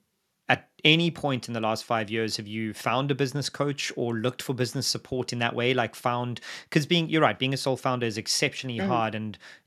At any point in the last five years, have you found a business coach or looked for business support in that way? Like found because being you're right, being a sole founder is exceptionally Mm -hmm. hard, and